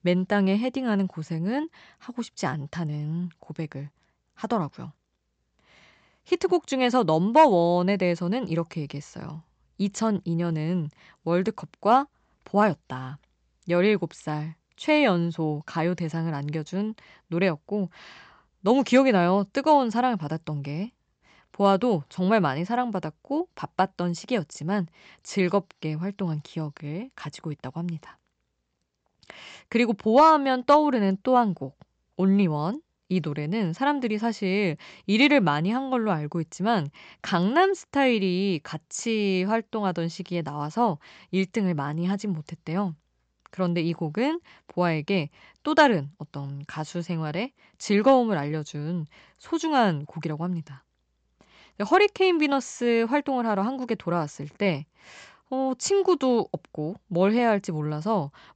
땅에 헤딩하는 고생은 하고 싶지 않다는 고백을 하더라고요. 히트곡 중에서 넘버원에 대해서는 이렇게 얘기했어요. 2002년은 월드컵과 보아였다. 17살, 최연소, 가요 대상을 안겨준 노래였고, 너무 기억이 나요. 뜨거운 사랑을 받았던 게. 보아도 정말 많이 사랑받았고 바빴던 시기였지만 즐겁게 활동한 기억을 가지고 있다고 합니다. 그리고 보아하면 떠오르는 또한곡 Only One 이 노래는 사람들이 사실 1위를 많이 한 걸로 알고 있지만 강남스타일이 같이 활동하던 시기에 나와서 1등을 많이 하진 못했대요. 그런데 이 곡은 보아에게 또 다른 어떤 가수 생활의 즐거움을 알려준 소중한 곡이라고 합니다. 허리케인비너스 활동을 하러 한국에 돌아왔을 때 어, 친구도 없고 뭘 해야 할지 몰라서